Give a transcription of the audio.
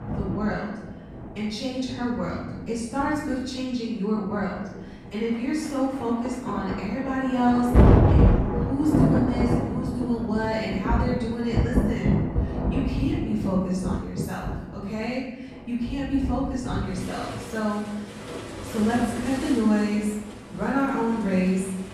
the world and change her world. It starts with changing your world. And if you're so focused on everybody else and who's doing this and who's doing what and how they're doing it, listen. You can't be focused on yourself, okay? You can't be focused on yourself. So so let's cut the noise, run our own race.